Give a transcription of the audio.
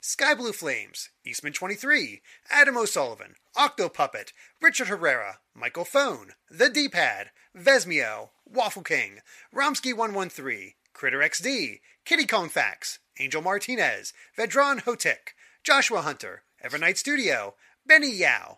Skyblue Flames, Eastman 23, Adam O'Sullivan, Octo Puppet, Richard Herrera, Michael Phone, The D Pad, Vesmio, Waffle King, Romsky 113, Critter XD, Kitty Kongfax, Angel Martinez, Vedron Hotik, Joshua Hunter, Evernight Studio, Benny Yao,